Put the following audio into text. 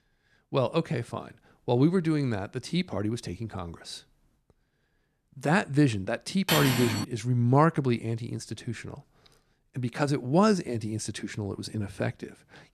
Well, okay, fine. While we were doing that, the Tea Party was taking Congress. That vision, that Tea Party vision, is remarkably anti institutional. And because it was anti-institutional, it was ineffective.